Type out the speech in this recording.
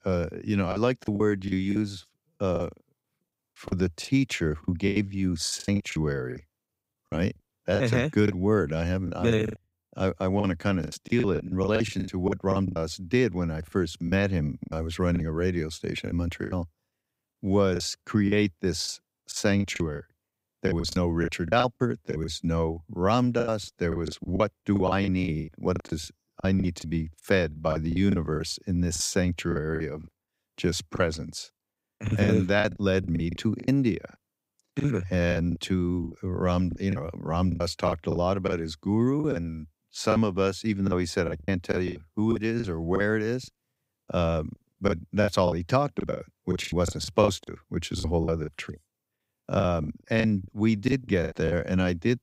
you know i like the word you use uh, for the teacher who gave you sanctuary right that's uh-huh. a good word i have i i, I want to kind of steal it in relation to what ramdas did when i first met him when i was running a radio station in montreal was create this sanctuary there was no richard alpert there was no ramdas there was what do i need what does i need to be fed by the universe in this sanctuary of just presence. Mm-hmm. and that led me to india. Mm-hmm. and to ram, you know, ram das talked a lot about his guru and some of us, even though he said, i can't tell you who it is or where it is, uh, but that's all he talked about, which he wasn't supposed to, which is a whole other tree. Um, and we did get there and i did